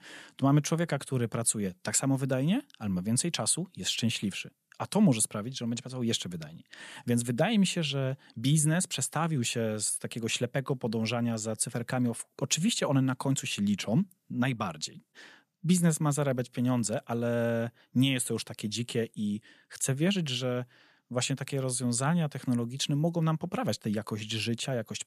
to mamy człowieka, który pracuje tak samo wydajnie, ale ma więcej czasu, jest szczęśliwszy. A to może sprawić, że on będzie pracował jeszcze wydajniej. Więc wydaje mi się, że biznes przestawił się z takiego ślepego podążania za cyferkami. Oczywiście one na końcu się liczą najbardziej. Biznes ma zarabiać pieniądze, ale nie jest to już takie dzikie i chcę wierzyć, że Właśnie takie rozwiązania technologiczne mogą nam poprawiać tę jakość życia, jakość